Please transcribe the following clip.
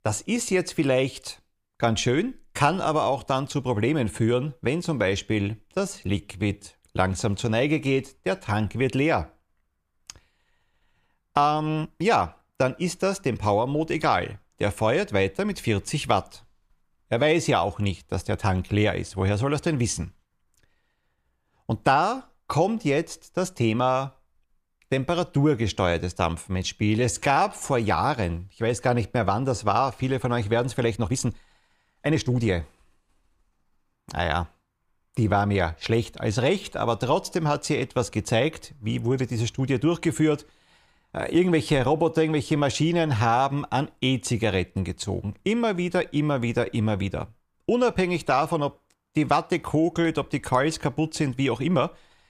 Das ist jetzt vielleicht ganz schön, kann aber auch dann zu Problemen führen, wenn zum Beispiel das Liquid langsam zur Neige geht, der Tank wird leer. Ähm, ja. Dann ist das dem power egal. Der feuert weiter mit 40 Watt. Er weiß ja auch nicht, dass der Tank leer ist. Woher soll er es denn wissen? Und da kommt jetzt das Thema temperaturgesteuertes Dampfen Es gab vor Jahren, ich weiß gar nicht mehr wann das war, viele von euch werden es vielleicht noch wissen, eine Studie. Naja, die war mir schlecht als recht, aber trotzdem hat sie etwas gezeigt. Wie wurde diese Studie durchgeführt? irgendwelche Roboter, irgendwelche Maschinen haben an E-Zigaretten gezogen, immer wieder, immer wieder, immer wieder. Unabhängig davon, ob die Watte kokelt, ob die Keils kaputt sind, wie auch immer,